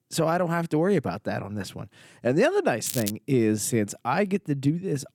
so I don't have to worry about that on this one. And the other nice thing is, since I get to do this